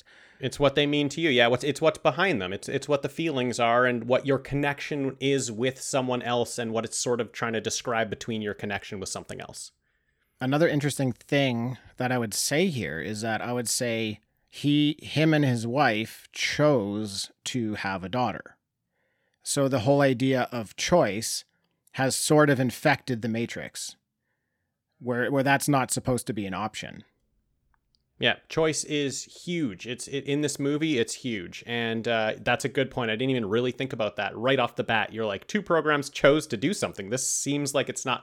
It's what they mean to you. Yeah. It's what's behind them. It's what the feelings are and what your connection is with someone else and what it's sort of trying to describe between your connection with something else. Another interesting thing that I would say here is that I would say he, him, and his wife chose to have a daughter. So the whole idea of choice has sort of infected the matrix where, where that's not supposed to be an option. Yeah, choice is huge. It's it, in this movie, it's huge, and uh, that's a good point. I didn't even really think about that right off the bat. You're like, two programs chose to do something. This seems like it's not